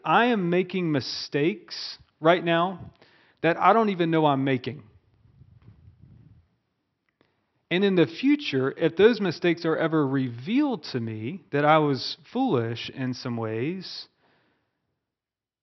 I am making mistakes right now that I don't even know I'm making and in the future if those mistakes are ever revealed to me that i was foolish in some ways